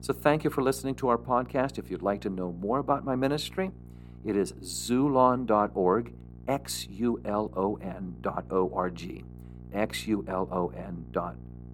So thank you for listening to our podcast. If you'd like to know more about my ministry, it is zoolon.org xulon.org